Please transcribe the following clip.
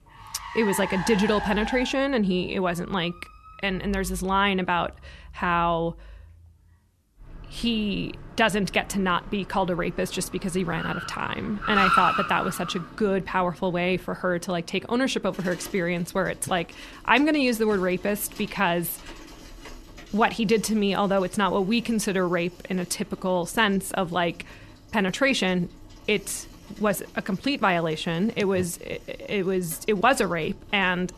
um, – it was like a digital penetration and he – it wasn't like – and and there's this line about how he – doesn't get to not be called a rapist just because he ran out of time. And I thought that that was such a good powerful way for her to like take ownership over her experience where it's like I'm going to use the word rapist because what he did to me although it's not what we consider rape in a typical sense of like penetration, it was a complete violation. It was it, it was it was a rape and